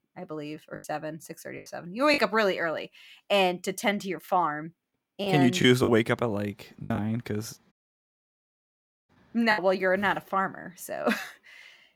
I believe, or 7, 6:30 or 7. You wake up really early and to tend to your farm. And- Can you choose to wake up at like 9 cuz No, well, you're not a farmer. So